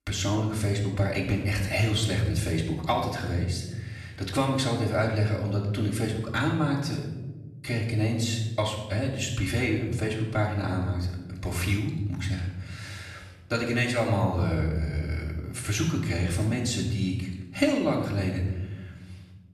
persoonlijke Facebook-pagina. Ik ben echt heel slecht met Facebook, altijd geweest. Dat kwam, ik zal het even uitleggen, omdat toen ik Facebook aanmaakte... kreeg ik ineens, als hè, dus privé een Facebookpagina aanmaakte... een profiel, moet ik zeggen... Dat ik ineens allemaal uh, uh, verzoeken kreeg van mensen die ik heel lang geleden